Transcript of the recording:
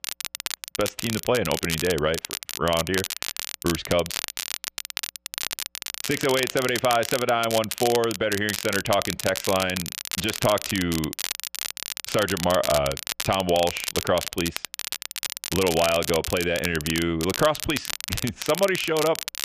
Best team to play in opening day, right? For for around here, Bruce Cubs 608 785 7914. The Better Hearing Center talking text line just talked to Sergeant uh, Tom Walsh, Lacrosse Police, a little while ago. Play that interview, Lacrosse Police. Somebody showed up